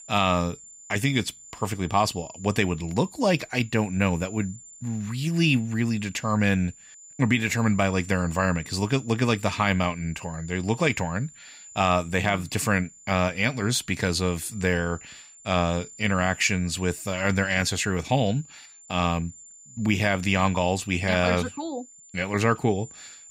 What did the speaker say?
Uh, I think it's perfectly possible. What they would look like, I don't know. That would really, really determine. Or be determined by like their environment. Because look at look at like the high mountain torn They look like torn, Uh they have different uh antlers because of their uh interactions with uh, their ancestry with home. Um we have the ongalls, we have the antlers, are cool. the antlers are cool.